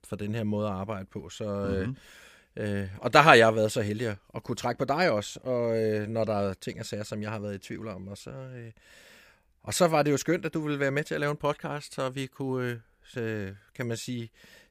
for, for den her måde at arbejde på. Så, øh, mm-hmm. øh, og der har jeg været så heldig at kunne trække på dig også, og øh, når der er ting sige, som jeg har været i tvivl om. Og så, øh, og så var det jo skønt, at du ville være med til at lave en podcast, så vi kunne, øh, så, kan man sige,